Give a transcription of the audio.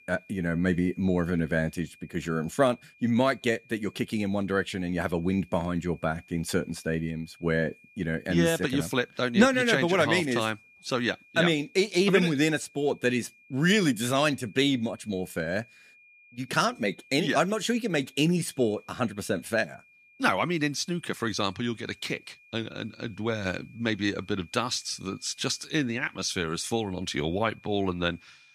you know maybe more of an advantage because you're in front you might get that you're kicking in one direction and you have a wind behind your back in certain stadiums where you know, and yeah, but you're flip, don't you flipped. no, no, you no, change But what I mean? Is, so, yeah, yeah, i mean, even I mean, within a sport that is really designed to be much more fair, you can't make any, yeah. i'm not sure you can make any sport 100% fair. no, i mean, in snooker, for example, you'll get a kick and, and, and where maybe a bit of dust that's just in the atmosphere has fallen onto your white ball and then